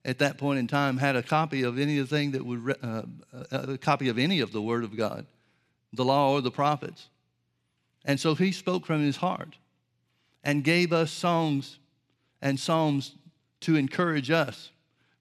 at that point in time had a copy of anything that would, uh, a copy of any of the word of god, the law or the prophets. and so he spoke from his heart. And gave us songs and psalms to encourage us,